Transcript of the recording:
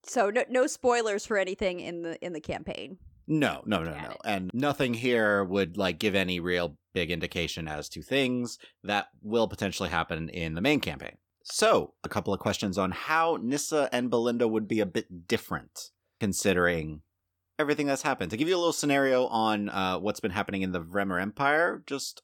So no no spoilers for anything in the in the campaign. No, no, no, no. And nothing here would like give any real big indication as to things that will potentially happen in the main campaign. So a couple of questions on how Nyssa and Belinda would be a bit different considering everything that's happened. To give you a little scenario on uh, what's been happening in the Vremmer Empire, just